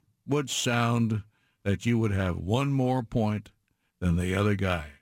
would sound, that you would have one more point than the other guy.